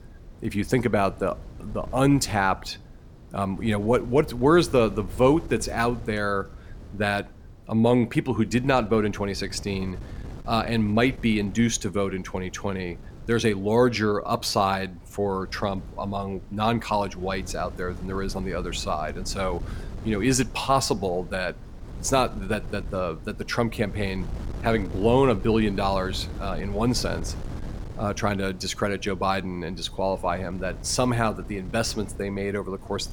if you think about the the untapped um, you know what what where is the the vote that's out there that among people who did not vote in 2016. Uh, and might be induced to vote in 2020. There's a larger upside for Trump among non-college whites out there than there is on the other side. And so, you know, is it possible that it's not that that the that the Trump campaign, having blown a billion dollars uh, in one sense, uh, trying to discredit Joe Biden and disqualify him, that somehow that the investments they made over the course of